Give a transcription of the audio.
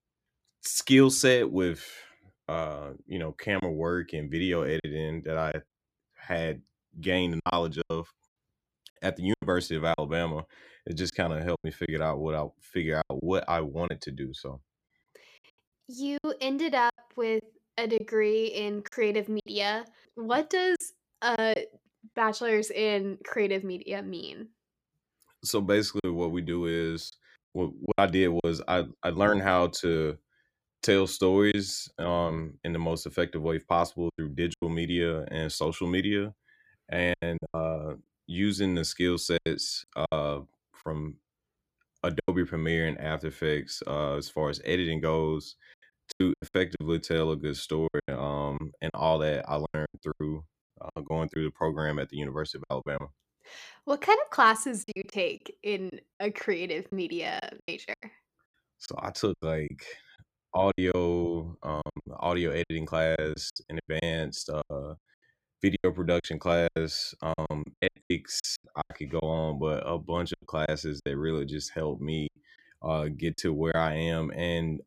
skill set with uh, you know, camera work and video editing that I had gained knowledge of at the university of Alabama, it just kind of helped me figure out what i figure out what I wanted to do. So you ended up with a degree in creative media. What does a bachelor's in creative media mean? So basically what we do is what, what I did was I, I learned how to tell stories, um, in the most effective way possible through digital media and social media. And, uh, using the skill sets uh from adobe premiere and after effects uh, as far as editing goes to effectively tell a good story um and all that i learned through uh going through the program at the university of alabama what kind of classes do you take in a creative media major so i took like audio um audio editing class in advanced uh video production class um, ethics i could go on but a bunch of classes that really just helped me uh, get to where i am and